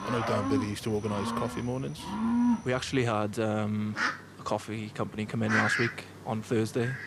I know Dan Biddy used to organise coffee mornings. We actually had um, a coffee company come in last week on Thursday,